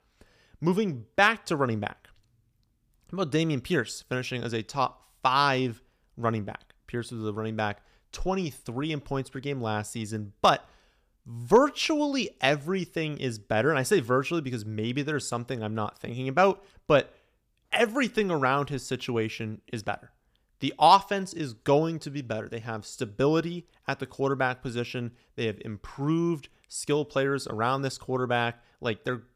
Moving back to running back, how about Damian Pierce finishing as a top five running back? Pierce was a running back 23 in points per game last season, but... Virtually everything is better. And I say virtually because maybe there's something I'm not thinking about, but everything around his situation is better. The offense is going to be better. They have stability at the quarterback position. They have improved skill players around this quarterback. Like they're